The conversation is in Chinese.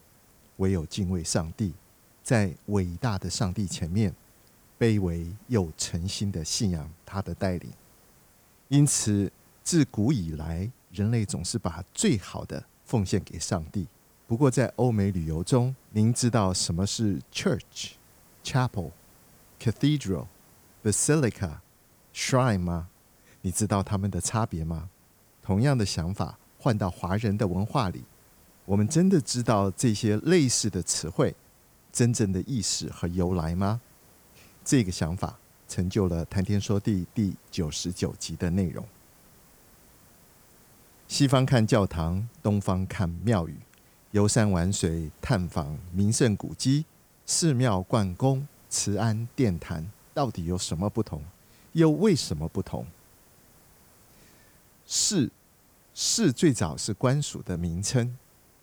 ，唯有敬畏上帝。在伟大的上帝前面，卑微又诚心的信仰他的带领。因此，自古以来，人类总是把最好的奉献给上帝。不过，在欧美旅游中，您知道什么是 church、chapel。Cathedral、basilica、shrine 吗？你知道他们的差别吗？同样的想法换到华人的文化里，我们真的知道这些类似的词汇真正的意思和由来吗？这个想法成就了谈天说地第九十九集的内容。西方看教堂，东方看庙宇，游山玩水，探访名胜古迹、寺庙、宫。慈安殿坛到底有什么不同？又为什么不同？是是最早是官署的名称